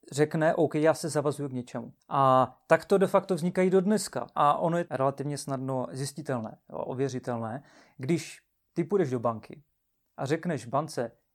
řekne, OK, já se zavazuju k něčemu. A tak to de facto vznikají do dneska. A ono je relativně snadno zjistitelné, jo, ověřitelné. Když ty půjdeš do banky a řekneš v bance,